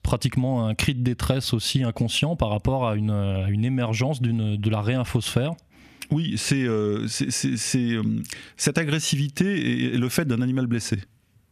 pratiquement un cri de détresse aussi inconscient par rapport à une, euh, une émergence d'une, de la réinfosphère oui, c’est, euh, c'est, c'est, c'est euh, cette agressivité et le fait d’un animal blessé.